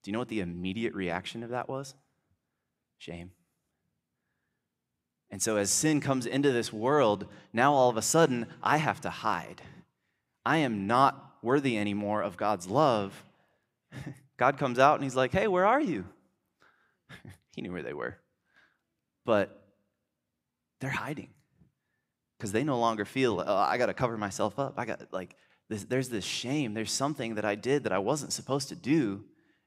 Do you know what the immediate reaction of that was? Shame. And so, as sin comes into this world, now all of a sudden, I have to hide. I am not worthy anymore of God's love. God comes out and He's like, Hey, where are you? He knew where they were. But they're hiding because they no longer feel oh, i got to cover myself up i got like this, there's this shame there's something that i did that i wasn't supposed to do